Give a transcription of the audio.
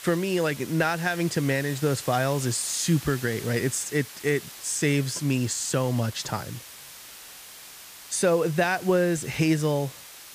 for me, like not having to manage those files is super great, right? It's it it saves me so much time. So that was Hazel.